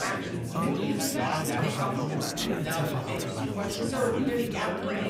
آن روز از اول روز چه اتفاقاتی برایتان خواهد افتاد؟